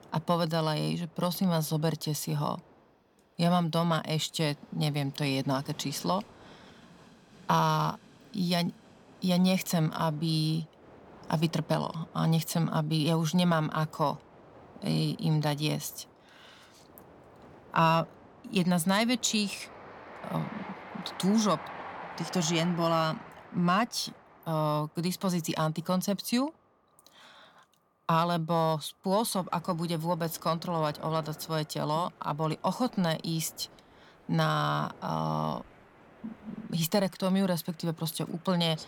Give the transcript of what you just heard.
a povedala jej, že prosím vás, zoberte si ho. Ja mám doma ešte, neviem, to je jedno, aké číslo. A ja, ja nechcem, aby, aby trpelo. A nechcem, aby... Ja už nemám ako im dať jesť. A jedna z najväčších túžob týchto žien bola mať k dispozícii antikoncepciu alebo spôsob, ako bude vôbec kontrolovať, ovládať svoje telo a boli ochotné ísť na uh, hysterektómiu, respektíve proste úplne